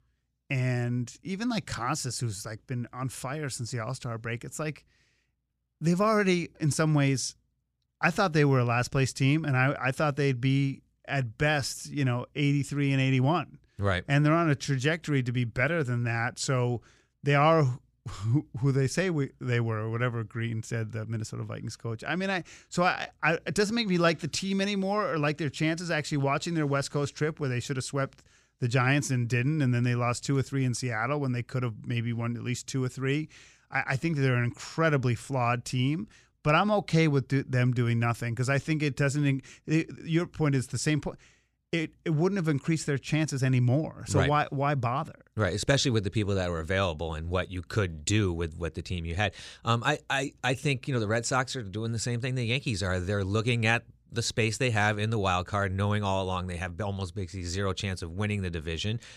and even like cassius who's like been on fire since the all-star break it's like they've already in some ways i thought they were a last place team and i, I thought they'd be at best you know 83 and 81 right and they're on a trajectory to be better than that so they are who they say we, they were or whatever green said the Minnesota Vikings coach I mean I so i, I it doesn't make me like the team anymore or like their chances actually watching their west coast trip where they should have swept the Giants and didn't and then they lost two or three in Seattle when they could have maybe won at least two or three I, I think they're an incredibly flawed team but I'm okay with do, them doing nothing because I think it doesn't it, your point is the same point. It, it wouldn't have increased their chances anymore. So right. why why bother? Right, especially with the people that were available and what you could do with what the team you had. Um, I, I I think you know the Red Sox are doing the same thing the Yankees are. They're looking at the space they have in the wild card, knowing all along they have almost basically zero chance of winning the division.